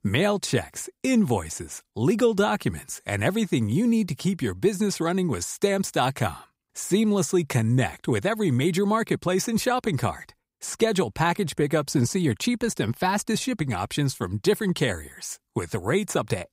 Mail checks, invoices, legal documents, and everything you need to keep your business running with Stamps.com seamlessly connect with every major marketplace and shopping cart. Schedule package pickups and see your cheapest and fastest shipping options from different carriers, with rates up to